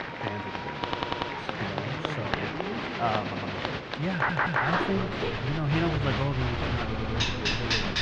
fans of the games, you know. So yeah, um, yeah, I think you know Hannah was like, oh, there was not really people who were